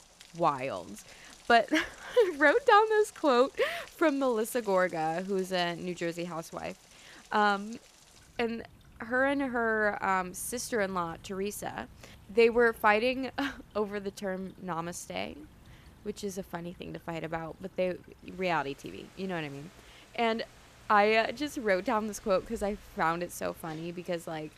wild. But I wrote down this quote from Melissa Gorga, who's a New Jersey housewife. Um, and her and her um, sister in law, Teresa, they were fighting over the term namaste, which is a funny thing to fight about, but they reality TV, you know what I mean? And i just wrote down this quote because i found it so funny because like